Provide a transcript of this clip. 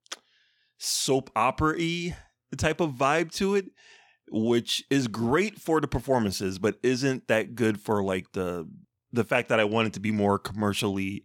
soap opera type of vibe to it which is great for the performances but isn't that good for like the the fact that i want it to be more commercially